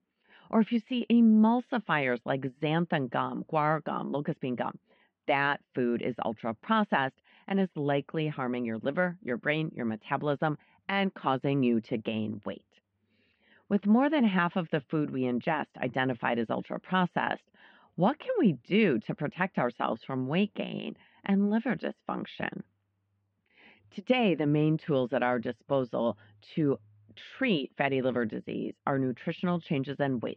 or if you see emulsifiers like xanthan gum, guar gum, locust bean gum, that food is ultra processed and is likely harming your liver, your brain, your metabolism, and causing you to gain weight. With more than half of the food we ingest identified as ultra processed, what can we do to protect ourselves from weight gain and liver dysfunction? Today, the main tools at our disposal to treat fatty liver disease are nutritional changes and